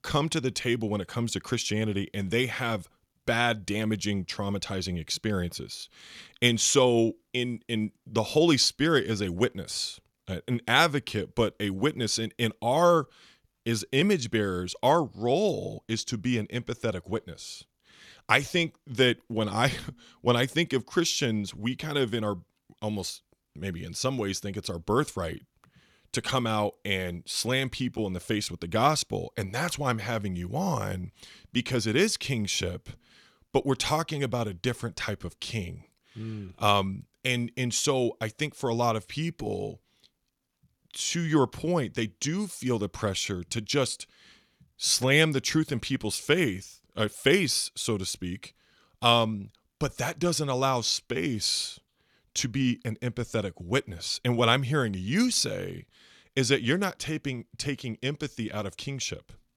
come to the table when it comes to Christianity, and they have. Bad, damaging, traumatizing experiences. And so in in the Holy Spirit is a witness, an advocate, but a witness in, in our as image bearers, our role is to be an empathetic witness. I think that when I when I think of Christians, we kind of in our almost maybe in some ways think it's our birthright to come out and slam people in the face with the gospel. And that's why I'm having you on, because it is kingship. But we're talking about a different type of king, mm. um, and and so I think for a lot of people, to your point, they do feel the pressure to just slam the truth in people's faith, uh, face so to speak. Um, but that doesn't allow space to be an empathetic witness. And what I'm hearing you say is that you're not taping taking empathy out of kingship.